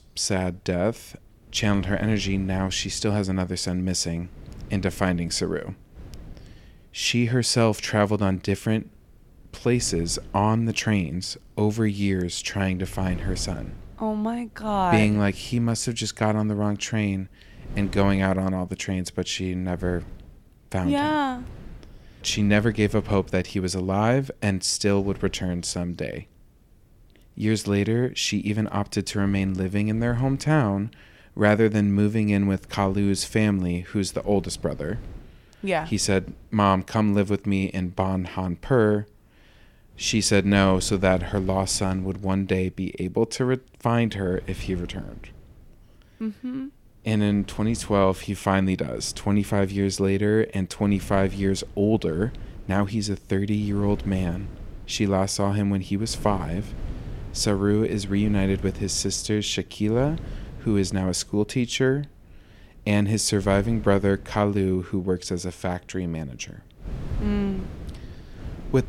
sad death. Channeled her energy. Now she still has another son missing into finding Saru. She herself traveled on different places on the trains over years trying to find her son. Oh my God. Being like, he must have just got on the wrong train and going out on all the trains, but she never found yeah. him. Yeah. She never gave up hope that he was alive and still would return someday. Years later, she even opted to remain living in their hometown rather than moving in with Kalu's family who's the oldest brother. Yeah. He said, "Mom, come live with me in Banhanpur." She said no so that her lost son would one day be able to re- find her if he returned. Mm-hmm. And in 2012 he finally does. 25 years later and 25 years older, now he's a 30-year-old man. She last saw him when he was 5. Saru is reunited with his sister Shakila. Who is now a school teacher, and his surviving brother Kalu, who works as a factory manager. Mm.